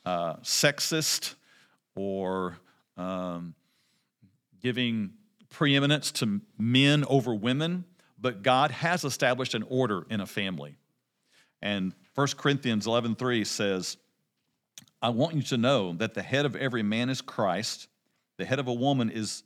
uh, sexist or um, giving preeminence to men over women but God has established an order in a family. And 1 Corinthians 11:3 says I want you to know that the head of every man is Christ, the head of a woman is